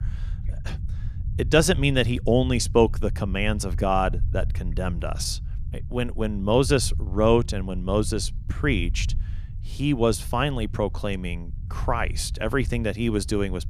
it doesn't mean that he only spoke the commands of God that condemned us. When, when Moses wrote and when Moses preached, he was finally proclaiming Christ. Everything that he was doing was